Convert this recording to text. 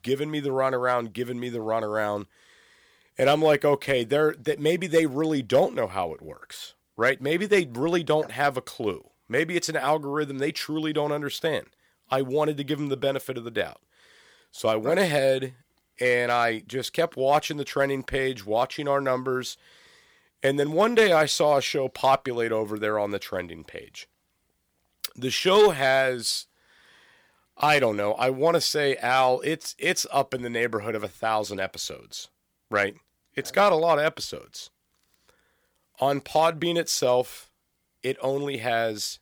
giving me the runaround, giving me the runaround. And I'm like, okay, there that maybe they really don't know how it works. Right? Maybe they really don't have a clue. Maybe it's an algorithm they truly don't understand. I wanted to give them the benefit of the doubt. So I went ahead and I just kept watching the trending page, watching our numbers. And then one day I saw a show populate over there on the trending page. The show has i don't know i want to say al it's it's up in the neighborhood of a thousand episodes right it's got a lot of episodes on podbean itself it only has